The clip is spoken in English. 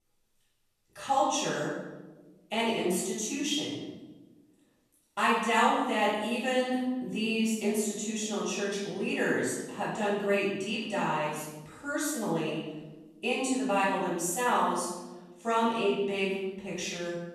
culture, and institution. I doubt that even these institutional church leaders have done great deep dives personally into the Bible themselves from a big picture